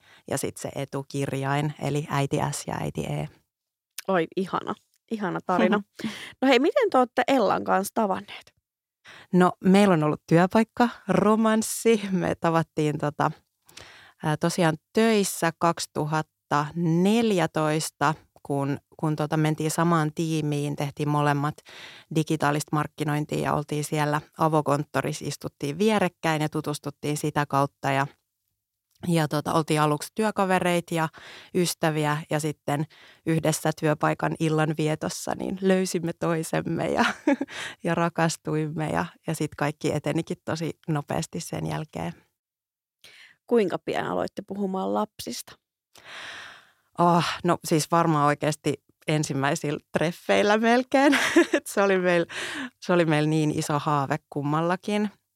ja sitten se etukirjain, eli äiti S ja äiti E. Oi, ihana. Ihana tarina. no hei, miten te olette Ellan kanssa tavanneet? No, meillä on ollut työpaikka, romanssi. Me tavattiin tota, ää, tosiaan töissä 2014, kun, kun tota mentiin samaan tiimiin, tehtiin molemmat digitaalista markkinointia ja oltiin siellä avokonttorissa, istuttiin vierekkäin ja tutustuttiin sitä kautta ja ja tuota, oltiin aluksi työkavereita ja ystäviä ja sitten yhdessä työpaikan illan vietossa niin löysimme toisemme ja, ja rakastuimme ja, ja sitten kaikki etenikin tosi nopeasti sen jälkeen. Kuinka pian aloitte puhumaan lapsista? Oh, no siis varmaan oikeasti ensimmäisillä treffeillä melkein. se, oli meillä, se, oli meillä, niin iso haave kummallakin